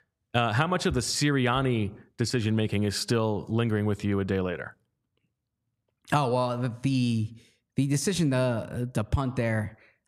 Uh, how much of the Sirianni decision making is still lingering with you a day later? Oh well the the, the decision to, to punt there